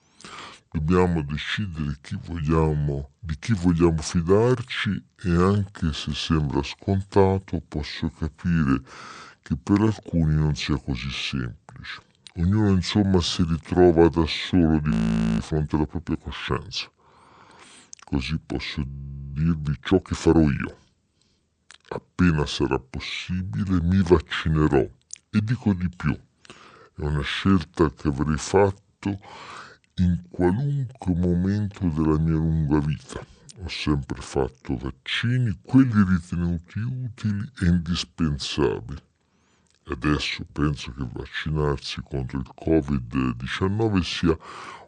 Dobbiamo decidere chi vogliamo, di chi vogliamo fidarci, e anche se sembra scontato, posso capire che per alcuni non sia così semplice. Ognuno, insomma, si ritrova da solo di fronte alla propria coscienza. Così posso dirvi ciò che farò io. Appena sarà possibile, mi vaccinerò. E dico di più: è una scelta che avrei fatto in qualunque momento della mia lunga vita. Ho sempre fatto vaccini, quelli ritenuti utili e indispensabili. Adesso penso che vaccinarsi contro il Covid-19 sia